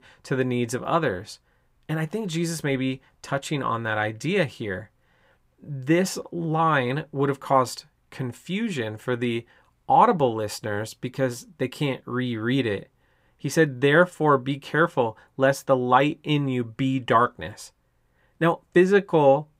to the needs of others. And I think Jesus may be touching on that idea here. This line would have caused confusion for the Audible listeners, because they can't reread it. He said, Therefore, be careful lest the light in you be darkness. Now, physical